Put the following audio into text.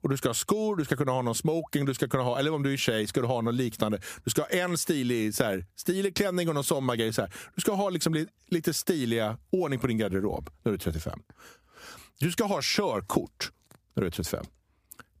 och du ska ha skor, du ska kunna ha någon smoking du ska kunna ha, eller om du, är tjej, ska du ha någon liknande. Du ska ha en stilig, så här, stilig klänning och någon sommargrej. Så här. Du ska ha liksom li- lite stiliga... Ordning på din garderob när du är 35. Du ska ha körkort när du är 35.